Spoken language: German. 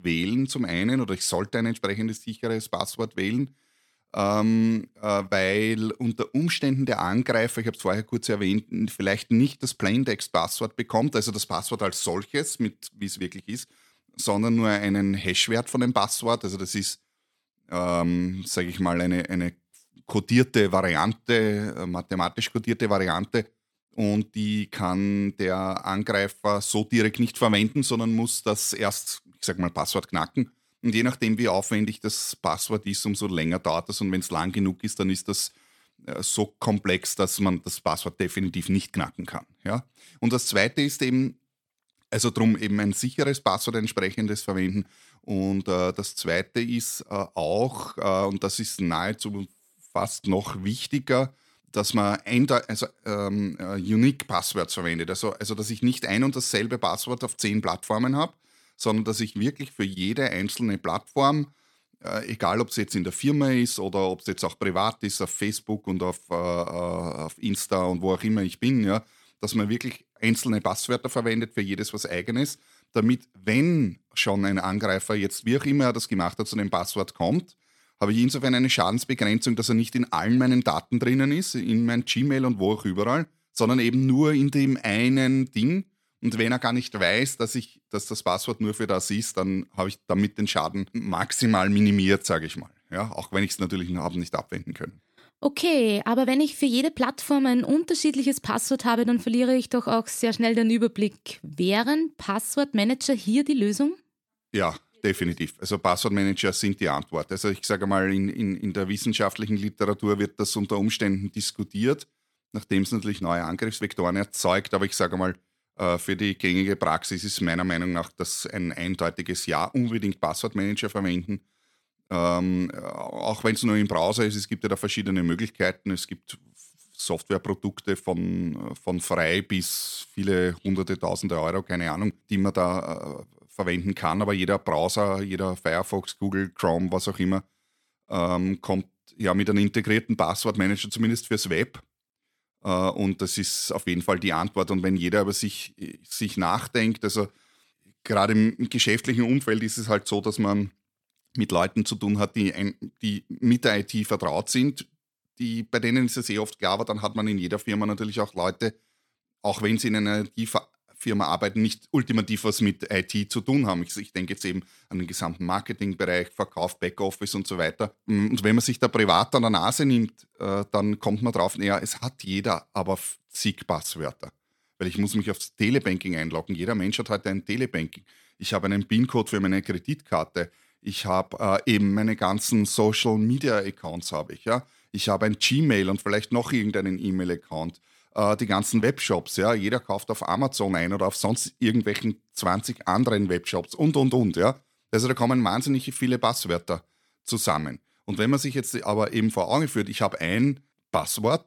wählen zum einen, oder ich sollte ein entsprechendes sicheres Passwort wählen, ähm, äh, weil unter Umständen der Angreifer, ich habe es vorher kurz erwähnt, vielleicht nicht das Plaintext-Passwort bekommt, also das Passwort als solches, mit wie es wirklich ist, sondern nur einen Hashwert von dem Passwort. Also das ist, ähm, sage ich mal, eine... eine kodierte Variante, mathematisch kodierte Variante. Und die kann der Angreifer so direkt nicht verwenden, sondern muss das erst, ich sag mal, Passwort knacken. Und je nachdem, wie aufwendig das Passwort ist, umso länger dauert das. Und wenn es lang genug ist, dann ist das so komplex, dass man das Passwort definitiv nicht knacken kann. Ja? Und das zweite ist eben, also darum, eben ein sicheres Passwort entsprechendes verwenden. Und äh, das zweite ist äh, auch, äh, und das ist nahezu fast noch wichtiger, dass man ein, also, ähm, unique Passwords verwendet. Also, also dass ich nicht ein und dasselbe Passwort auf zehn Plattformen habe, sondern dass ich wirklich für jede einzelne Plattform, äh, egal ob es jetzt in der Firma ist oder ob es jetzt auch privat ist, auf Facebook und auf, äh, auf Insta und wo auch immer ich bin, ja, dass man wirklich einzelne Passwörter verwendet für jedes, was eigenes, damit, wenn schon ein Angreifer jetzt wie auch immer er das gemacht hat, zu dem Passwort kommt, habe ich insofern eine Schadensbegrenzung, dass er nicht in allen meinen Daten drinnen ist, in mein Gmail und wo auch überall, sondern eben nur in dem einen Ding. Und wenn er gar nicht weiß, dass ich, dass das Passwort nur für das ist, dann habe ich damit den Schaden maximal minimiert, sage ich mal. Ja, auch wenn ich es natürlich noch nicht abwenden kann. Okay, aber wenn ich für jede Plattform ein unterschiedliches Passwort habe, dann verliere ich doch auch sehr schnell den Überblick. Wären Passwortmanager hier die Lösung? Ja. Definitiv. Also Passwortmanager sind die Antwort. Also ich sage mal, in, in, in der wissenschaftlichen Literatur wird das unter Umständen diskutiert, nachdem es natürlich neue Angriffsvektoren erzeugt. Aber ich sage mal, für die gängige Praxis ist meiner Meinung nach, dass ein eindeutiges Ja unbedingt Passwortmanager verwenden. Auch wenn es nur im Browser ist, es gibt ja da verschiedene Möglichkeiten. Es gibt Softwareprodukte von, von frei bis viele hunderte tausende Euro, keine Ahnung, die man da... Verwenden kann, aber jeder Browser, jeder Firefox, Google, Chrome, was auch immer, ähm, kommt ja mit einem integrierten Passwortmanager, zumindest fürs Web. Äh, und das ist auf jeden Fall die Antwort. Und wenn jeder über sich, sich nachdenkt, also gerade im geschäftlichen Umfeld ist es halt so, dass man mit Leuten zu tun hat, die, ein, die mit der IT vertraut sind, die, bei denen ist es sehr oft klar, aber dann hat man in jeder Firma natürlich auch Leute, auch wenn sie in einer IT- Firma arbeiten nicht ultimativ was mit IT zu tun haben. Ich, ich denke jetzt eben an den gesamten Marketingbereich, Verkauf, Backoffice und so weiter. Und wenn man sich da privat an der Nase nimmt, äh, dann kommt man drauf. Ne, ja, es hat jeder, aber zig Passwörter. Weil ich muss mich aufs Telebanking einloggen. Jeder Mensch hat halt ein Telebanking. Ich habe einen PIN-Code für meine Kreditkarte. Ich habe äh, eben meine ganzen Social-Media-Accounts habe ich. Ja, ich habe ein Gmail und vielleicht noch irgendeinen E-Mail-Account. Die ganzen Webshops, ja. Jeder kauft auf Amazon ein oder auf sonst irgendwelchen 20 anderen Webshops und und und. Ja? Also da kommen wahnsinnig viele Passwörter zusammen. Und wenn man sich jetzt aber eben vor Augen führt, ich habe ein Passwort,